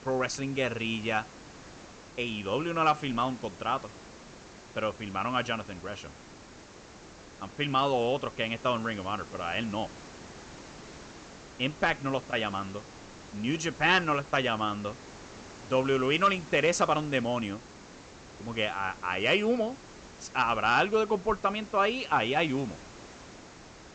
Wrestling Guerrilla, AEW no le ha firmado un contrato, pero filmaron a Jonathan Gresham, han filmado a otros que han estado en Ring of Honor, pero a él no. Impact no lo está llamando, New Japan no lo está llamando, WWE no le interesa para un demonio. Como que a, ahí hay humo, habrá algo de comportamiento ahí, ahí hay humo.